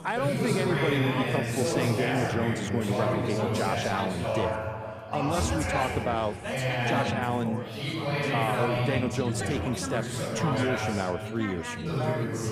I don't think anybody would be comfortable saying Daniel Jones is going to replicate what Josh Allen did unless we talk about Josh Allen uh, or Daniel Jones taking steps two years from now or three years from now.